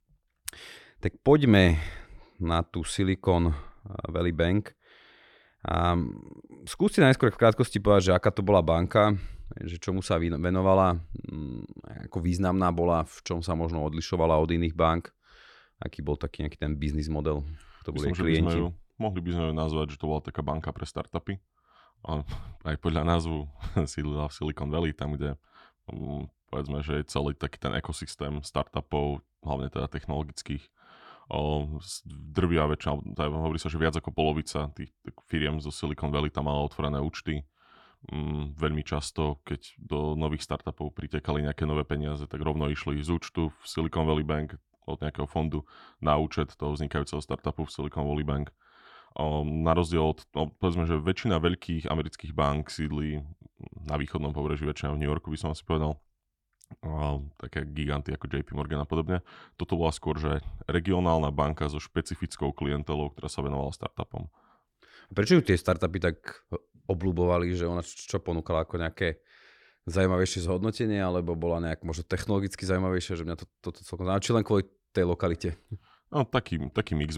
Tak poďme na tú Silicon Valley Bank. A skúste najskôr v krátkosti povedať, že aká to bola banka, že čomu sa venovala, ako významná bola, v čom sa možno odlišovala od iných bank, aký bol taký nejaký ten biznis model to Myslím, boli klienti. By ju, mohli by sme ju nazvať, že to bola taká banka pre startupy. A aj podľa názvu sídla v Silicon Valley, tam, kde um, povedzme, že je celý taký ten ekosystém startupov, hlavne teda technologických. O, drvia a taj, hovorí sa, že viac ako polovica tých firiem zo Silicon Valley tam mala otvorené účty. Um, veľmi často, keď do nových startupov pritekali nejaké nové peniaze, tak rovno išli z účtu v Silicon Valley Bank, od nejakého fondu na účet toho vznikajúceho startupu v Silicon Valley Bank. O, na rozdiel od, no, povedzme, že väčšina veľkých amerických bank sídli na východnom pobreží, väčšina v New Yorku by som asi povedal, o, také giganty ako JP Morgan a podobne. Toto bola skôr že regionálna banka so špecifickou klientelou, ktorá sa venovala startupom. Prečo ju tie startupy tak oblúbovali, že ona čo ponúkala ako nejaké zaujímavejšie zhodnotenie alebo bola nejak možno technologicky zaujímavejšia, že mňa to, to, to celkom zaujíma, či len kvôli tej lokalite. No taký, takým x